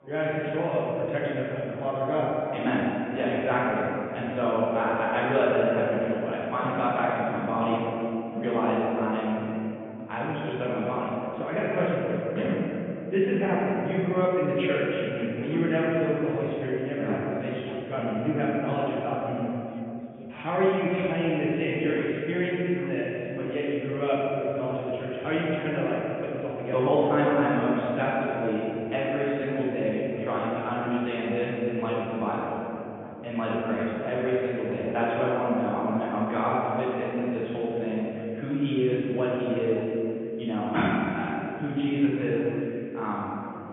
you're out of control of protection of, of the father god amen yeah, yeah exactly and so I, I realized i didn't have control but i finally got back into my body realized i'm i was just out of my body so i got a question for you yeah. this is happening you grew up in the church mm-hmm. but you were never filled with the holy spirit you never no. had a relationship with god mm-hmm. but you do have knowledge of god mm-hmm. how are you tying this in you're experiencing this but yet you grew up with knowledge of the church how are you kind of like putting this all together the whole time i'm obsessively every single day trying to understand this in light of the bible in light of Christ, every single day. That's what I want to know. I want to know how God fits into this whole thing. Who He is, what He is, you know, uh, who Jesus is. Um,